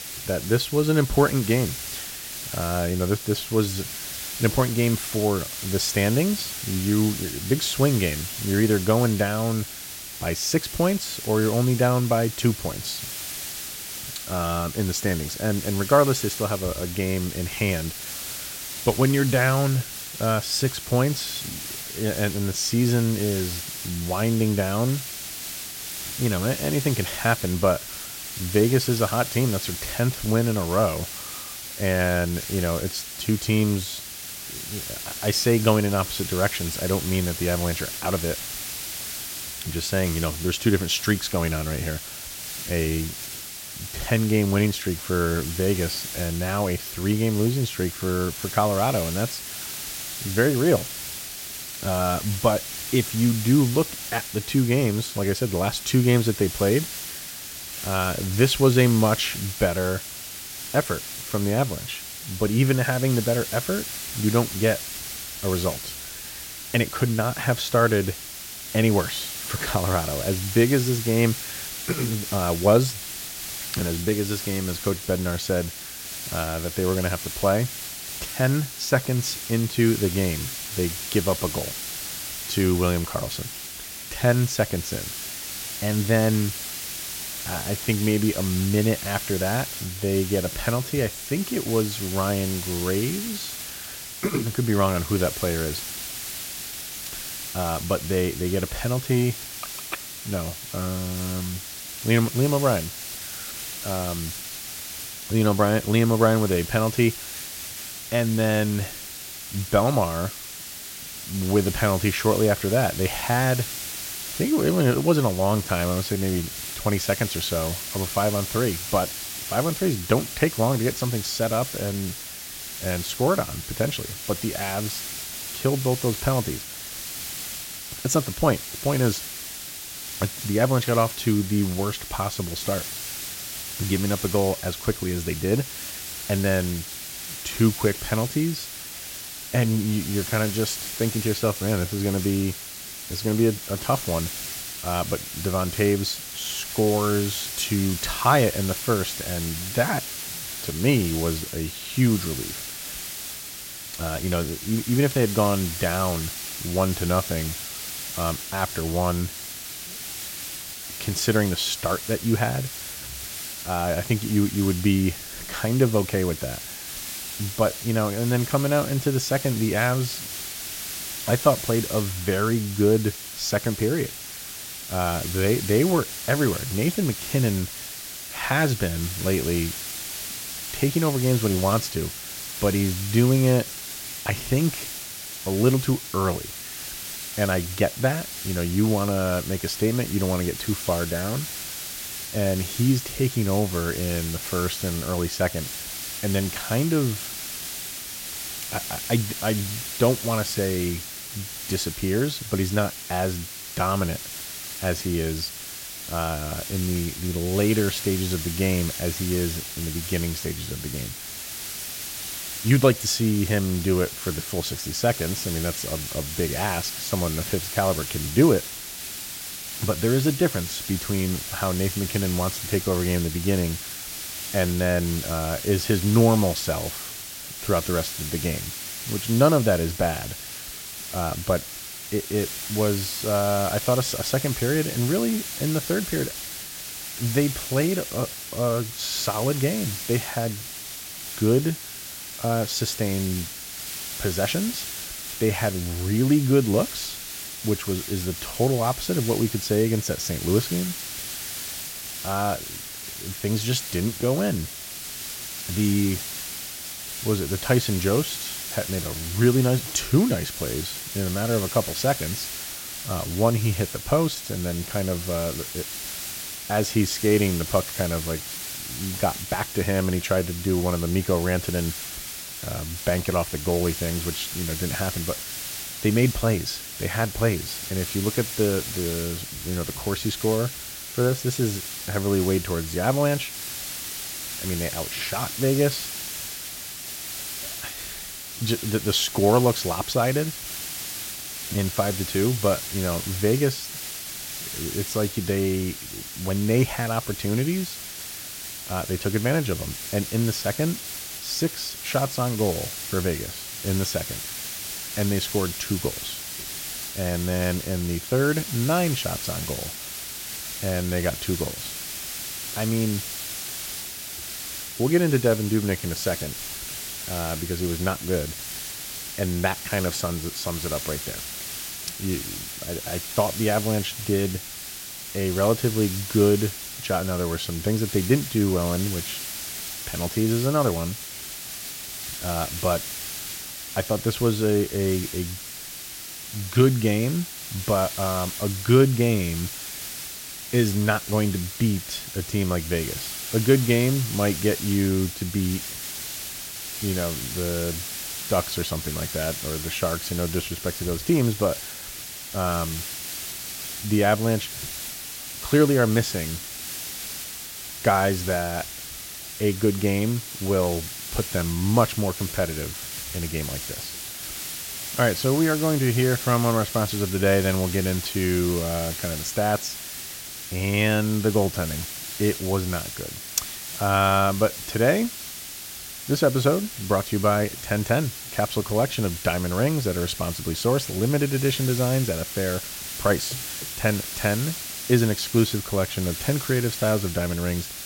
that this was an important game. Uh, you know, this this was an important game for the standings. You you're, big swing game. You're either going down by six points, or you're only down by two points uh, in the standings. And and regardless, they still have a, a game in hand. But when you're down uh, six points, and, and the season is winding down. You know anything can happen, but Vegas is a hot team. That's their tenth win in a row, and you know it's two teams. I say going in opposite directions. I don't mean that the Avalanche are out of it. I'm just saying, you know, there's two different streaks going on right here: a ten-game winning streak for Vegas, and now a three-game losing streak for for Colorado, and that's it's very real. Uh, but if you do look at the two games, like I said, the last two games that they played, uh, this was a much better effort from the Avalanche. But even having the better effort, you don't get a result. And it could not have started any worse for Colorado. As big as this game uh, was, and as big as this game, as Coach Bednar said, uh, that they were going to have to play, 10 seconds into the game, they give up a goal. To William Carlson, 10 seconds in. And then I think maybe a minute after that, they get a penalty. I think it was Ryan Graves. I could be wrong on who that player is. Uh, but they, they get a penalty. No, um, Liam, Liam, O'Brien. Um, Liam O'Brien. Liam O'Brien with a penalty. And then Belmar. With a penalty shortly after that, they had, I think it wasn't a long time. I would say maybe twenty seconds or so of a five-on-three. But five-on-threes don't take long to get something set up and and scored on potentially. But the Avs killed both those penalties. That's not the point. The point is the Avalanche got off to the worst possible start, giving up a goal as quickly as they did, and then two quick penalties. And you're kind of just thinking to yourself, man, this is gonna be, gonna be a, a tough one. Uh, but Devon Taves scores to tie it in the first, and that to me was a huge relief. Uh, you know, even if they had gone down one to nothing um, after one, considering the start that you had, uh, I think you you would be kind of okay with that but you know and then coming out into the second the avs i thought played a very good second period uh they they were everywhere nathan mckinnon has been lately taking over games when he wants to but he's doing it i think a little too early and i get that you know you want to make a statement you don't want to get too far down and he's taking over in the first and early second and then kind of i, I, I don't want to say disappears but he's not as dominant as he is uh, in the, the later stages of the game as he is in the beginning stages of the game you'd like to see him do it for the full 60 seconds i mean that's a, a big ask someone of his caliber can do it but there is a difference between how nathan mckinnon wants to take over a game in the beginning and then uh, is his normal self throughout the rest of the game, which none of that is bad. Uh, but it, it was—I uh, thought—a a second period, and really in the third period, they played a, a solid game. They had good uh, sustained possessions. They had really good looks, which was is the total opposite of what we could say against that St. Louis game. Uh things just didn't go in the what was it the tyson jost had made a really nice two nice plays in a matter of a couple seconds Uh one he hit the post and then kind of uh, it, as he's skating the puck kind of like got back to him and he tried to do one of the miko rantanen uh, bank it off the goalie things which you know didn't happen but they made plays they had plays and if you look at the the you know the corsi score for this this is Heavily weighed towards the Avalanche. I mean, they outshot Vegas. The, the score looks lopsided in five to two, but you know, Vegas, it's like they, when they had opportunities, uh, they took advantage of them. And in the second, six shots on goal for Vegas in the second, and they scored two goals. And then in the third, nine shots on goal. And they got two goals. I mean, we'll get into Devin Dubnik in a second uh, because he was not good. And that kind of sums, sums it up right there. You, I, I thought the Avalanche did a relatively good job. Now, there were some things that they didn't do well in, which penalties is another one. Uh, but I thought this was a, a, a good game, but um, a good game. Is not going to beat a team like Vegas. A good game might get you to beat, you know, the Ducks or something like that, or the Sharks, you know, disrespect to those teams, but um, the Avalanche clearly are missing guys that a good game will put them much more competitive in a game like this. All right, so we are going to hear from one of our sponsors of the day, then we'll get into uh, kind of the stats. And the gold tending it was not good. Uh, but today, this episode is brought to you by 1010 Capsule Collection of Diamond Rings that are responsibly sourced, limited edition designs at a fair price. 1010 is an exclusive collection of 10 creative styles of diamond rings